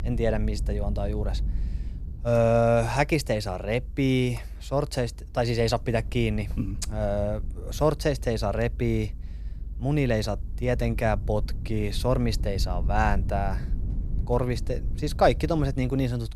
En tiedä, mistä juontaa juures. Öö, Häkistä ei saa repiä. Sortseista... Tai siis ei saa pitää kiinni. Mm-hmm. Öö, Sortseista ei saa repiä. saa tietenkään potkii. Sormista ei saa vääntää. Korviste... Siis kaikki tuommoiset niin, niin sanotut